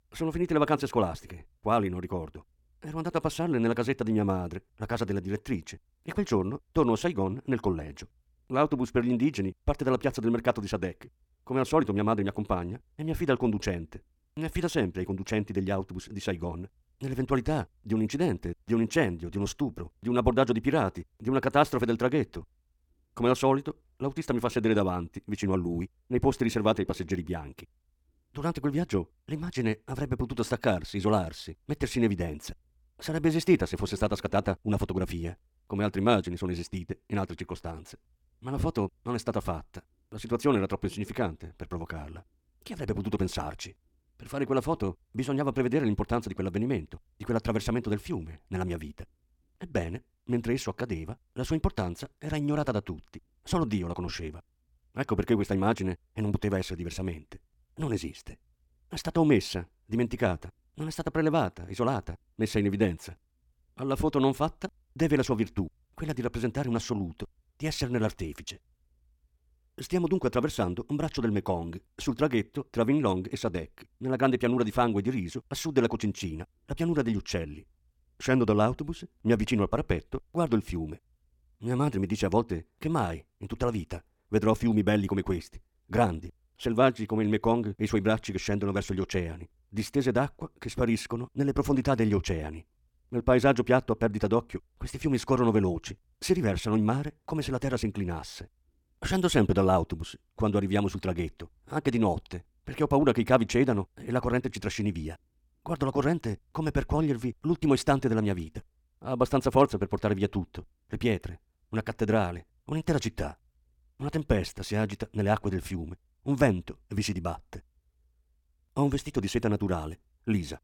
Sono finite le vacanze scolastiche, quali non ricordo. Ero andato a passarle nella casetta di mia madre, la casa della direttrice, e quel giorno torno a Saigon nel collegio. L'autobus per gli indigeni parte dalla piazza del Mercato di Sadek. Come al solito mia madre mi accompagna e mi affida al conducente. Mi affida sempre ai conducenti degli autobus di Saigon nell'eventualità di un incidente, di un incendio, di uno stupro, di un abbordaggio di pirati, di una catastrofe del traghetto. Come al solito, l'autista mi fa sedere davanti, vicino a lui, nei posti riservati ai passeggeri bianchi. Durante quel viaggio l'immagine avrebbe potuto staccarsi, isolarsi, mettersi in evidenza. Sarebbe esistita se fosse stata scattata una fotografia, come altre immagini sono esistite in altre circostanze. Ma la foto non è stata fatta. La situazione era troppo insignificante per provocarla. Chi avrebbe potuto pensarci? Per fare quella foto bisognava prevedere l'importanza di quell'avvenimento di quell'attraversamento del fiume nella mia vita. Ebbene, mentre esso accadeva, la sua importanza era ignorata da tutti. Solo Dio la conosceva. Ecco perché questa immagine, e non poteva essere diversamente, non esiste. È stata omessa, dimenticata, non è stata prelevata, isolata, messa in evidenza. Alla foto non fatta deve la sua virtù. Quella di rappresentare un assoluto, di esserne l'artefice. Stiamo dunque attraversando un braccio del Mekong, sul traghetto tra Vinh Long e Sadek, nella grande pianura di fango e di riso a sud della Cocincina, la pianura degli uccelli. Scendo dall'autobus, mi avvicino al parapetto, guardo il fiume. Mia madre mi dice a volte che mai, in tutta la vita, vedrò fiumi belli come questi. Grandi, selvaggi come il Mekong e i suoi bracci che scendono verso gli oceani, distese d'acqua che spariscono nelle profondità degli oceani. Nel paesaggio piatto, a perdita d'occhio, questi fiumi scorrono veloci, si riversano in mare come se la terra si inclinasse. Scendo sempre dall'autobus quando arriviamo sul traghetto, anche di notte, perché ho paura che i cavi cedano e la corrente ci trascini via. Guardo la corrente come per cogliervi l'ultimo istante della mia vita. Ha abbastanza forza per portare via tutto: le pietre, una cattedrale, un'intera città. Una tempesta si agita nelle acque del fiume. Un vento vi si dibatte. Ho un vestito di seta naturale, lisa,